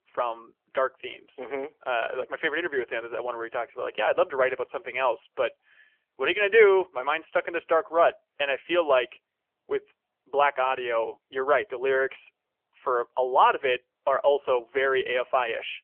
from dark themes. Mm-hmm. Uh, like, my favorite interview with him is that one where he talks about, like, yeah, I'd love to write about something else, but what are you going to do? My mind's stuck in this dark rut. And I feel like with Black Audio, you're right. The lyrics. For a lot of it are also very AFI-ish,